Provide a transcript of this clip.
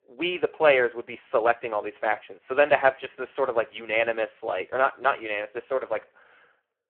we, the players, would be selecting all these factions. So then to have just this sort of like unanimous, like, or not not unanimous, this sort of like.